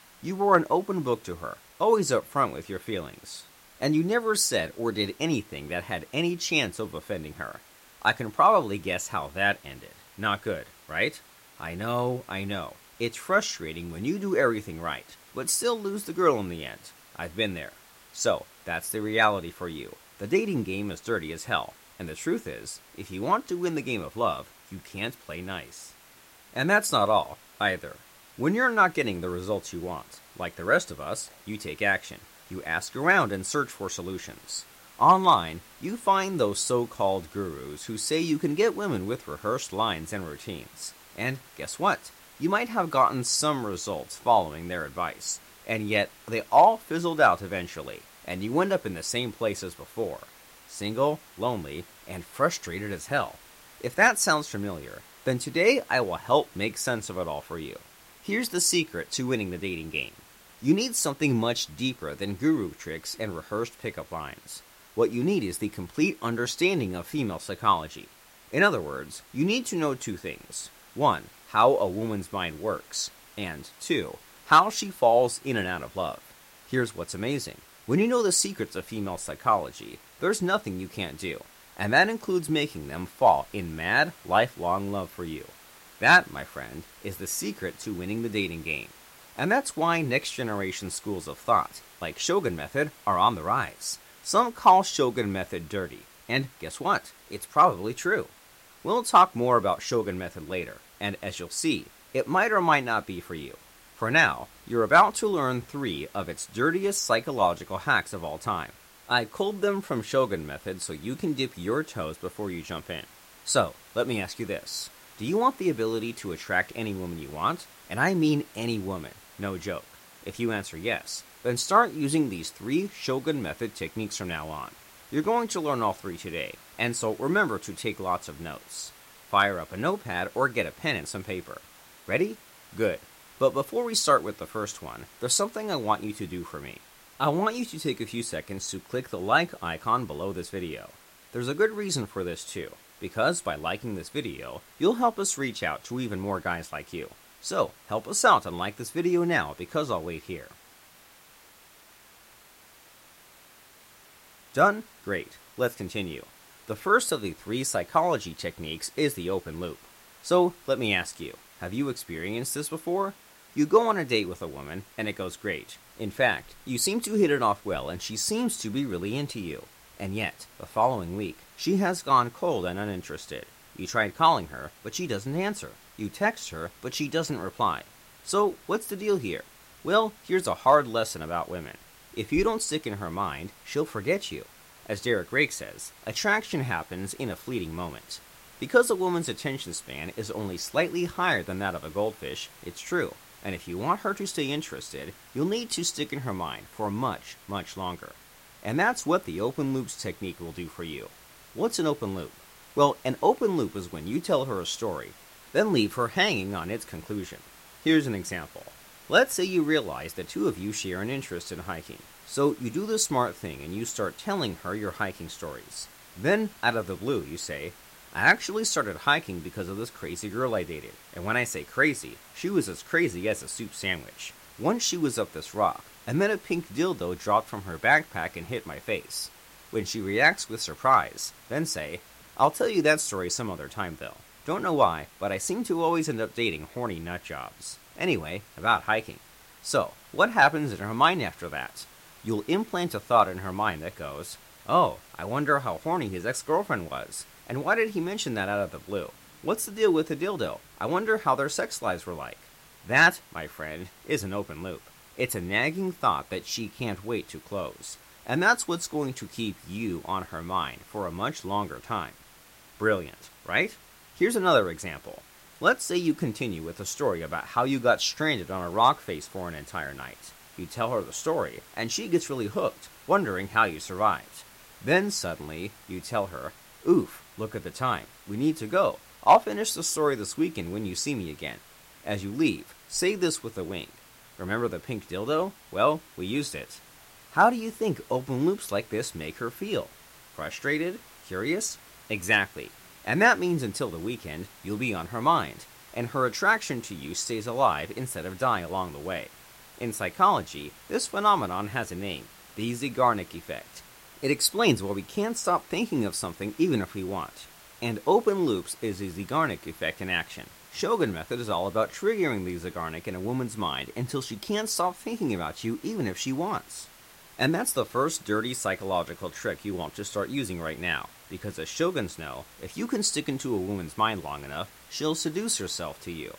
You were an open book to her, always upfront with your feelings. And you never said or did anything that had any chance of offending her. I can probably guess how that ended. Not good, right? I know, I know. It's frustrating when you do everything right, but still lose the girl in the end. I've been there. So, that's the reality for you. The dating game is dirty as hell. And the truth is, if you want to win the game of love, you can't play nice. And that's not all, either. When you're not getting the results you want, like the rest of us, you take action. You ask around and search for solutions. Online, you find those so called gurus who say you can get women with rehearsed lines and routines. And guess what? You might have gotten some results following their advice. And yet, they all fizzled out eventually, and you end up in the same place as before single, lonely, and frustrated as hell. If that sounds familiar, then today I will help make sense of it all for you. Here's the secret to winning the dating game you need something much deeper than guru tricks and rehearsed pickup lines. What you need is the complete understanding of female psychology. In other words, you need to know two things one, how a woman's mind works, and two, how she falls in and out of love. Here's what's amazing when you know the secrets of female psychology, there's nothing you can't do, and that includes making them fall in mad, lifelong love for you. That, my friend, is the secret to winning the dating game. And that's why next generation schools of thought, like Shogun Method, are on the rise. Some call Shogun Method dirty. And guess what? It's probably true. We'll talk more about Shogun Method later. And as you'll see, it might or might not be for you. For now, you're about to learn three of its dirtiest psychological hacks of all time. I culled them from Shogun Method so you can dip your toes before you jump in. So, let me ask you this Do you want the ability to attract any woman you want? And I mean any woman, no joke. If you answer yes, then start using these three Shogun Method techniques from now on. You're going to learn all three today, and so remember to take lots of notes. Fire up a notepad or get a pen and some paper. Ready? Good. But before we start with the first one, there's something I want you to do for me. I want you to take a few seconds to click the like icon below this video. There's a good reason for this too, because by liking this video, you'll help us reach out to even more guys like you. So, help us out and like this video now because I'll wait here. Done? Great. Let's continue. The first of the three psychology techniques is the open loop. So, let me ask you have you experienced this before? You go on a date with a woman and it goes great. In fact, you seem to hit it off well and she seems to be really into you. And yet, the following week, she has gone cold and uninterested. You tried calling her, but she doesn't answer. You text her, but she doesn't reply. So, what's the deal here? Well, here's a hard lesson about women. If you don't stick in her mind, she'll forget you. As Derek Rake says, attraction happens in a fleeting moment. Because a woman's attention span is only slightly higher than that of a goldfish, it's true. And if you want her to stay interested, you'll need to stick in her mind for much, much longer. And that's what the open loops technique will do for you. What's an open loop? Well, an open loop is when you tell her a story then leave her hanging on its conclusion. Here's an example. Let's say you realize that two of you share an interest in hiking. So, you do the smart thing and you start telling her your hiking stories. Then, out of the blue, you say, "I actually started hiking because of this crazy girl I dated." And when I say crazy, she was as crazy as a soup sandwich. Once she was up this rock and then a pink dildo dropped from her backpack and hit my face. When she reacts with surprise, then say, "I'll tell you that story some other time, though." Don't know why, but I seem to always end up dating horny nut jobs. Anyway, about hiking. So, what happens in her mind after that? You'll implant a thought in her mind that goes, "Oh, I wonder how horny his ex-girlfriend was." And why did he mention that out of the blue? What's the deal with the dildo? I wonder how their sex lives were like. That, my friend, is an open loop. It's a nagging thought that she can't wait to close. And that's what's going to keep you on her mind for a much longer time. Brilliant, right? Here's another example. Let's say you continue with a story about how you got stranded on a rock face for an entire night. You tell her the story, and she gets really hooked, wondering how you survived. Then suddenly, you tell her, Oof, look at the time. We need to go. I'll finish the story this weekend when you see me again. As you leave, say this with a wink Remember the pink dildo? Well, we used it. How do you think open loops like this make her feel? Frustrated? Curious? Exactly. And that means until the weekend, you'll be on her mind, and her attraction to you stays alive instead of die along the way. In psychology, this phenomenon has a name the Zygarnik effect. It explains why we can't stop thinking of something even if we want. And open loops is the Zygarnik effect in action. Shogun method is all about triggering the Zygarnik in a woman's mind until she can't stop thinking about you even if she wants. And that's the first dirty psychological trick you want to start using right now. Because as shoguns know, if you can stick into a woman's mind long enough, she'll seduce herself to you.